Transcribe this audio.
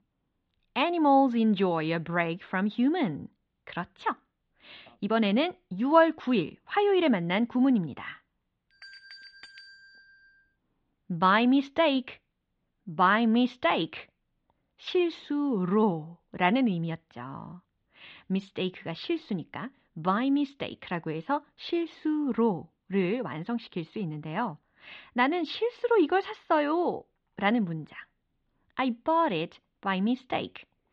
Animals enjoy a break from human. 그렇죠. 이번에는 6월 9일, 화요일에 만난 구문입니다. By mistake. By mistake. 실수로 라는 의미였죠. 미스테이크가 실수니까 by mistake 라고 해서 실수로를 완성시킬 수 있는데요. 나는 실수로 이걸 샀어요. 라는 문장 I bought it by mistake.